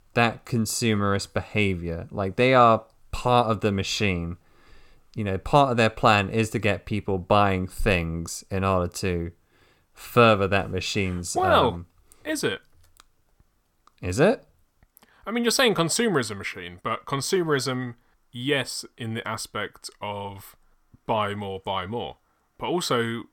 that consumerist behavior like they are part of the machine you know part of their plan is to get people buying things in order to further that machine's well um... is it is it i mean you're saying consumerism a machine but consumerism yes in the aspect of buy more buy more but also